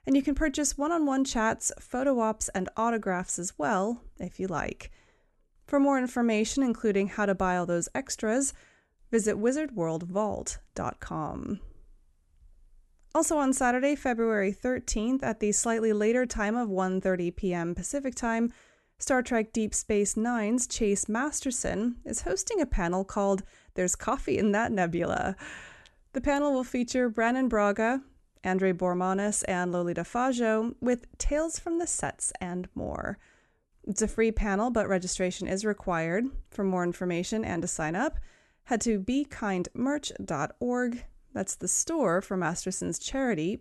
and you can purchase one-on-one chats photo ops and autographs as well if you like for more information, including how to buy all those extras, visit wizardworldvault.com. Also, on Saturday, February 13th, at the slightly later time of 1:30 p.m. Pacific Time, Star Trek: Deep Space Nine's Chase Masterson is hosting a panel called "There's Coffee in That Nebula." The panel will feature Brandon Braga, Andre Bormanis, and Lolita Defajo with tales from the sets and more it's a free panel, but registration is required. for more information and to sign up, head to bekindmerch.org. that's the store for masterson's charity,